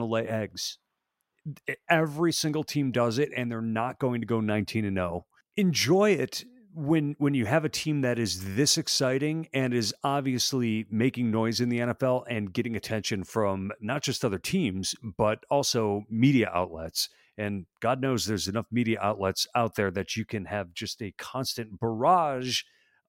lay eggs. Every single team does it and they're not going to go 19 and 0. Enjoy it when when you have a team that is this exciting and is obviously making noise in the NFL and getting attention from not just other teams but also media outlets and god knows there's enough media outlets out there that you can have just a constant barrage